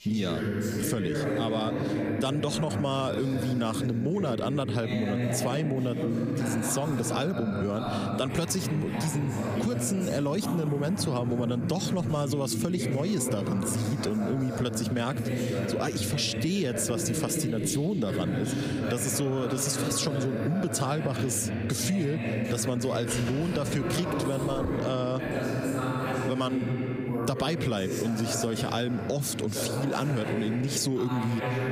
mir. Völlig, aber Mhm. dann doch nochmal irgendwie nach einem Monat, anderthalb Monaten, zwei Monaten diesen Song, das Album hören, dann plötzlich diesen kurzen, erleuchtenden Moment zu haben, wo man dann doch nochmal so was völlig Neues darin sieht und irgendwie plötzlich merkt, so, ah, ich verstehe jetzt, was die Faszination daran ist. Das ist so, das ist fast schon so ein unbezahlbares Gefühl, dass man so als Lohn dafür kriegt, wenn man, äh, wenn man dabei bleibt und sich solche Alben oft und viel anhört und eben nicht so irgendwie